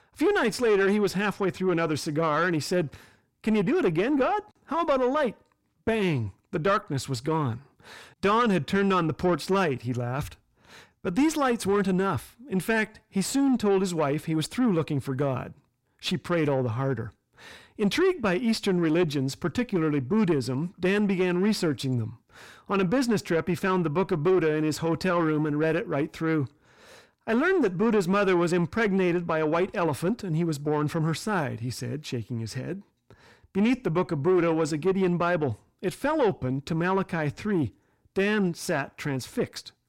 A few nights later, he was halfway through another cigar and he said, Can you do it again, God? How about a light? Bang, the darkness was gone. Dawn had turned on the porch light, he laughed. But these lights weren't enough. In fact, he soon told his wife he was through looking for God. She prayed all the harder. Intrigued by Eastern religions, particularly Buddhism, Dan began researching them. On a business trip, he found the Book of Buddha in his hotel room and read it right through. I learned that Buddha's mother was impregnated by a white elephant and he was born from her side, he said, shaking his head. Beneath the Book of Buddha was a Gideon Bible. It fell open to Malachi 3. Dan sat transfixed